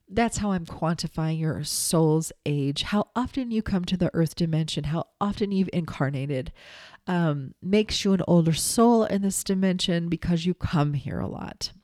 that's how I'm quantifying your soul's age. How often you come to the earth dimension, how often you've incarnated um, makes you an older soul in this dimension because you come here a lot.